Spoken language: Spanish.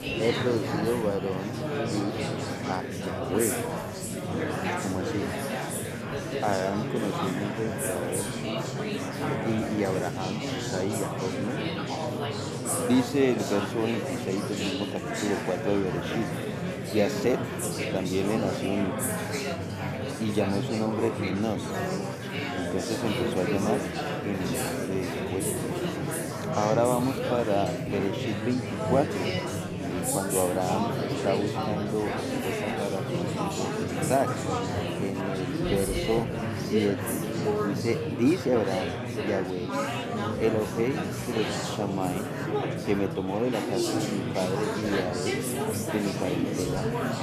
he producido varón Ish a Yahweh. Entonces, ¿cómo así? Adán conoció el nombre del Creador y Abraham, Isaí y Jacob, ¿no? Dice el verso 26 del mismo capítulo 4 de Bereshit. Y a Seth también le nació un hijo y llamó su nombre Enos. Entonces empezó a llamar en el nombre de Yahweh. Ahora vamos para Bereshit 24, eh, cuando Abraham está buscando esposa para su hijo Isaac. En el verso 7 dice: Dice Abraham, Yahweh, el ojei de los shamaim, que me tomó de la casa de mi padre y de Aretz de mi parentela,